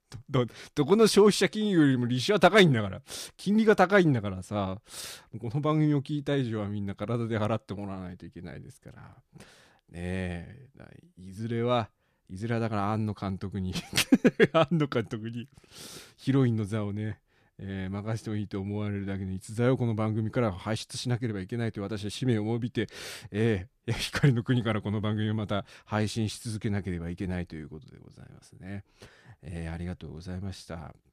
ど,ど,どこの消費者金融よりも利子は高いんだから金利が高いんだからさこの番組を聞いた以上はみんな体で払ってもらわないといけないですからねえいずれはいずれはだから安野監督に安 野監督に, 監督に ヒロインの座をね、えー、任せてもいいと思われるだけの逸材をこの番組から排出しなければいけないという私は使命を帯びて、えー、光の国からこの番組をまた配信し続けなければいけないということでございますね。えー、ありがとうございました